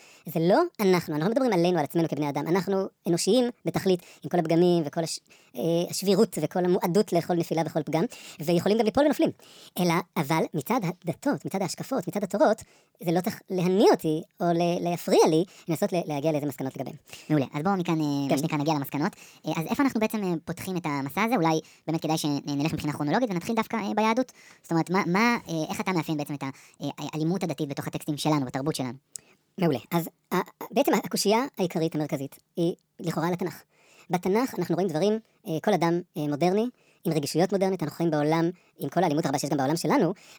זה לא אנחנו, אנחנו מדברים עלינו, על עצמנו כבני אדם, אנחנו אנושיים בתכלית, עם כל הפגמים וכל הש, השבירות וכל המועדות לכל נפילה וכל פגם, ויכולים גם ליפול ונופלים. אלא אבל מצד הדתות, מצד ההשקפות, מצד התורות, זה לא צריך להניע אותי או להפריע לי לנסות להגיע לאיזה מסקנות לגביהם. מעולה. אז בואו מכאן, גם... מה שנקרא, נגיע למסקנות. אז איפה אנחנו בעצם פותחים את המסע הזה? אולי באמת כדאי שנלך מבחינה כרונולוגית ונתחיל דווקא ביהדות? זאת אומרת, מה, מה איך אתה מאפיין בעצם את האלימות הדתית בתוך הטקסטים שלנו, בתרבות שלנו? מעולה. אז בעצם הקושייה העיקרית, המרכזית, היא לכאורה על התנ״ך. בתנ״ך אנחנו רואים דברים, כל אדם מודרני, עם רגישויות מודרנית, אנחנו חיים בעולם. עם כל האלימות הרבה שיש גם בעולם שלנו,